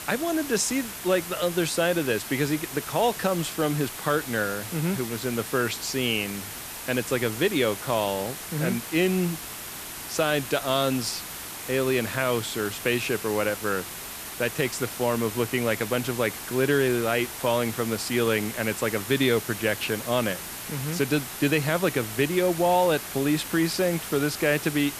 I wanted to see like the other side of this because he, the call comes from his partner mm-hmm. who was in the first scene and it's like a video call mm-hmm. and inside daan's alien house or spaceship or whatever that takes the form of looking like a bunch of like glittery light falling from the ceiling and it's like a video projection on it mm-hmm. so do, do they have like a video wall at police precinct for this guy to be